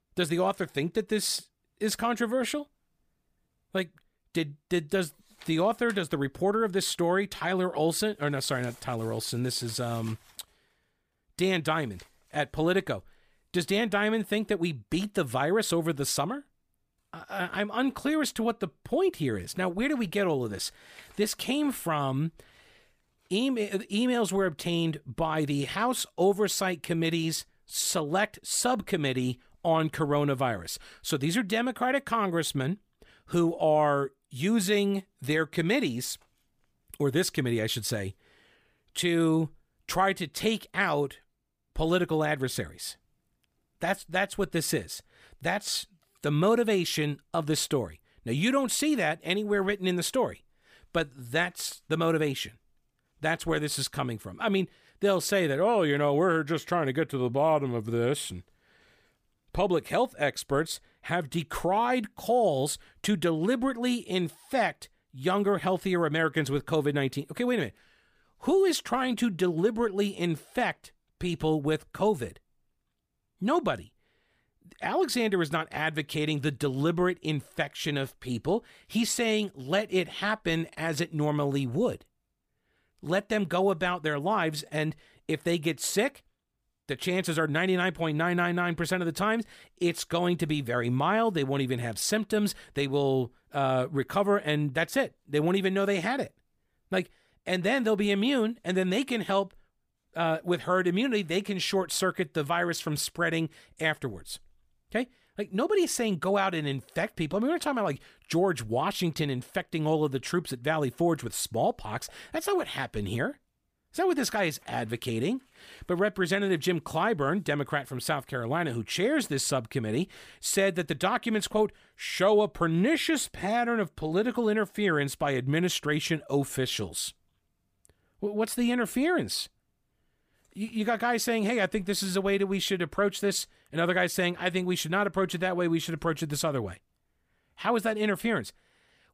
Does the author think that this is controversial? Like, did did does the author, does the reporter of this story, Tyler Olson, or no, sorry, not Tyler Olson, this is um, Dan Diamond at Politico. Does Dan Diamond think that we beat the virus over the summer? I, I'm unclear as to what the point here is. Now, where do we get all of this? This came from email, emails were obtained by the House Oversight Committee's Select Subcommittee on coronavirus. So these are Democratic congressmen who are using their committees, or this committee I should say, to try to take out political adversaries. That's that's what this is. That's the motivation of this story. Now you don't see that anywhere written in the story, but that's the motivation. That's where this is coming from. I mean, they'll say that, oh you know, we're just trying to get to the bottom of this and Public health experts have decried calls to deliberately infect younger, healthier Americans with COVID 19. Okay, wait a minute. Who is trying to deliberately infect people with COVID? Nobody. Alexander is not advocating the deliberate infection of people. He's saying let it happen as it normally would. Let them go about their lives, and if they get sick, the chances are 99.999% of the times it's going to be very mild they won't even have symptoms they will uh, recover and that's it they won't even know they had it Like, and then they'll be immune and then they can help uh, with herd immunity they can short-circuit the virus from spreading afterwards okay like, nobody is saying go out and infect people i mean we're talking about like george washington infecting all of the troops at valley forge with smallpox that's not what happened here is that what this guy is advocating? But Representative Jim Clyburn, Democrat from South Carolina, who chairs this subcommittee, said that the documents, quote, show a pernicious pattern of political interference by administration officials. W- what's the interference? You-, you got guys saying, hey, I think this is a way that we should approach this. And other guys saying, I think we should not approach it that way. We should approach it this other way. How is that interference?